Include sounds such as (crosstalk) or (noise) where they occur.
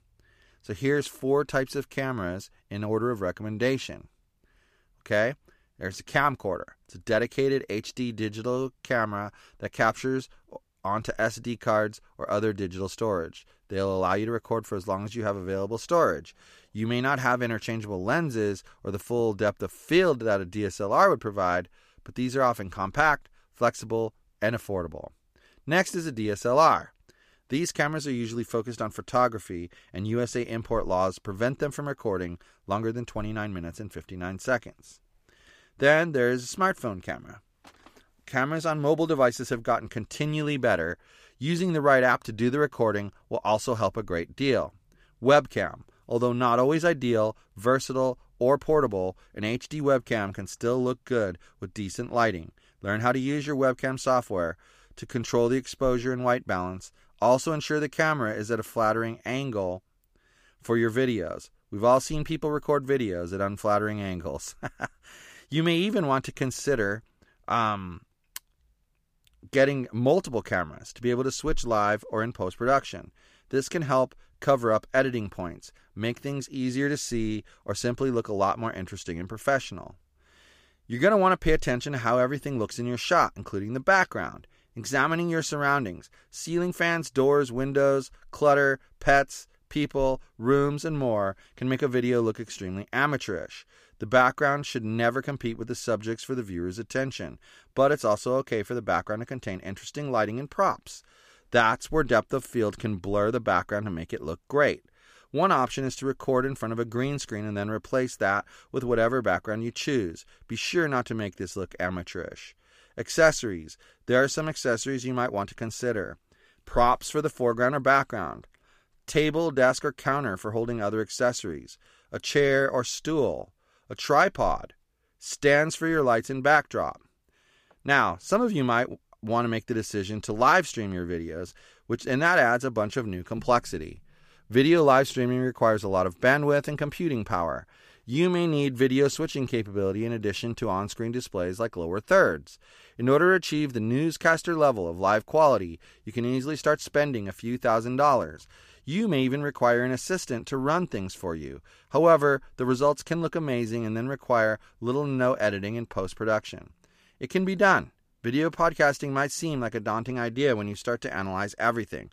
so here's four types of cameras in order of recommendation okay there's the camcorder it's a dedicated hd digital camera that captures Onto SD cards or other digital storage. They'll allow you to record for as long as you have available storage. You may not have interchangeable lenses or the full depth of field that a DSLR would provide, but these are often compact, flexible, and affordable. Next is a DSLR. These cameras are usually focused on photography, and USA import laws prevent them from recording longer than 29 minutes and 59 seconds. Then there is a smartphone camera. Cameras on mobile devices have gotten continually better. Using the right app to do the recording will also help a great deal. Webcam. Although not always ideal, versatile, or portable, an HD webcam can still look good with decent lighting. Learn how to use your webcam software to control the exposure and white balance. Also, ensure the camera is at a flattering angle for your videos. We've all seen people record videos at unflattering angles. (laughs) you may even want to consider. Um, Getting multiple cameras to be able to switch live or in post production. This can help cover up editing points, make things easier to see, or simply look a lot more interesting and professional. You're going to want to pay attention to how everything looks in your shot, including the background. Examining your surroundings, ceiling fans, doors, windows, clutter, pets, people, rooms, and more can make a video look extremely amateurish. The background should never compete with the subjects for the viewer's attention but it's also okay for the background to contain interesting lighting and props that's where depth of field can blur the background and make it look great one option is to record in front of a green screen and then replace that with whatever background you choose be sure not to make this look amateurish accessories there are some accessories you might want to consider props for the foreground or background table desk or counter for holding other accessories a chair or stool a tripod stands for your lights and backdrop now some of you might want to make the decision to live stream your videos which and that adds a bunch of new complexity video live streaming requires a lot of bandwidth and computing power you may need video switching capability in addition to on-screen displays like lower thirds in order to achieve the newscaster level of live quality you can easily start spending a few thousand dollars you may even require an assistant to run things for you. However, the results can look amazing and then require little to no editing and post production. It can be done. Video podcasting might seem like a daunting idea when you start to analyze everything,